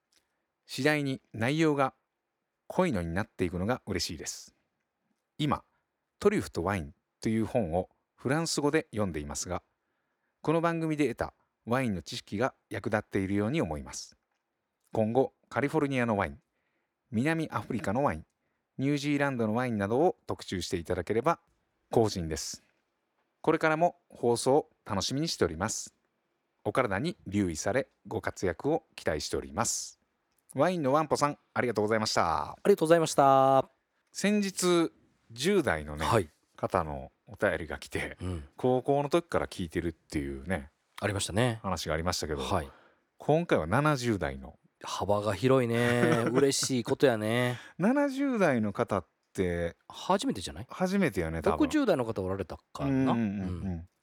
次第に内容が濃いのになっていくのが嬉しいです今「トリュフとワイン」という本をフランス語で読んでいますがこの番組で得たワインの知識が役立っているように思います今後カリフォルニアのワイン南アフリカのワインニュージーランドのワインなどを特注していただければ好人ですこれからも放送を楽しみにしておりますお体に留意されご活躍を期待しておりますワインのワンポさんありがとうございましたありがとうございました先日10代の、ねはい、方のお便りが来て、うん、高校の時から聞いてるっていうねありましたね今回は70代の幅が広いね嬉しいことやね 70代の方って初めてじゃない初めてやね多分60代の方おられたかな、う